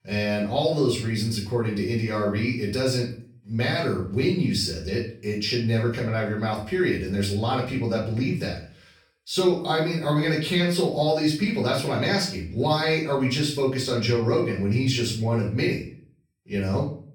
and all those reasons according to ndre it doesn't matter when you said it it should never come out of your mouth period and there's a lot of people that believe that so, I mean, are we going to cancel all these people? That's what I'm asking. Why are we just focused on Joe Rogan when he's just one of many? You know,